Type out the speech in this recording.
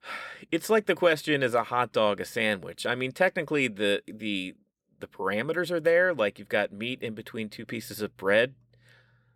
It's like the question is a hot dog a sandwich. I mean technically the the the parameters are there like you've got meat in between two pieces of bread.